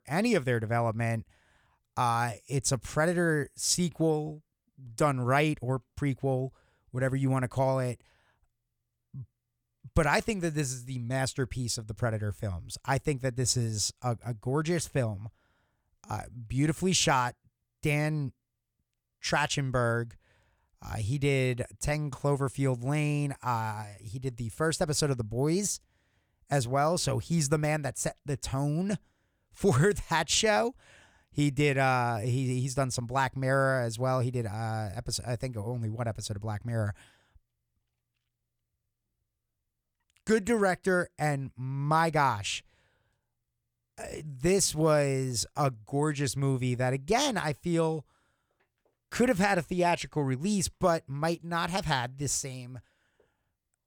any of their development. Uh, it's a Predator sequel done right or prequel, whatever you want to call it. But I think that this is the masterpiece of the Predator films. I think that this is a, a gorgeous film. Uh, beautifully shot, Dan Trachtenberg. Uh, he did Ten Cloverfield Lane. Uh, he did the first episode of The Boys as well. So he's the man that set the tone for that show. He did. Uh, he he's done some Black Mirror as well. He did uh, episode. I think only one episode of Black Mirror. Good director, and my gosh. Uh, this was a gorgeous movie that, again, I feel could have had a theatrical release, but might not have had the same,